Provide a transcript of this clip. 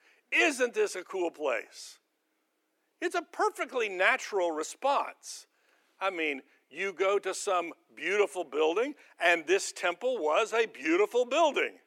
Isn't this a cool place? It's a perfectly natural response. I mean, you go to some beautiful building, and this temple was a beautiful building.